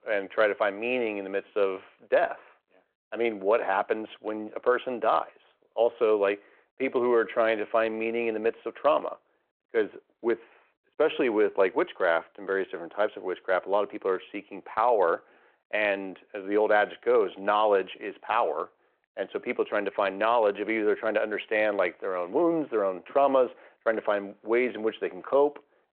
and try to find meaning in the midst of death. Yeah. I mean, what happens when a person dies? Also, like people who are trying to find meaning in the midst of trauma, because with especially with like witchcraft and various different types of witchcraft, a lot of people are seeking power. And as the old adage goes, knowledge is power. And so people trying to find knowledge of either trying to understand like their own wounds, their own traumas, trying to find ways in which they can cope,